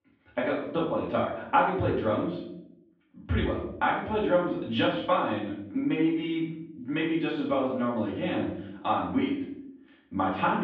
I can, don't play guitar. I can play drums pretty well. I can play drums just fine, maybe maybe just as well as I normally can on weed. My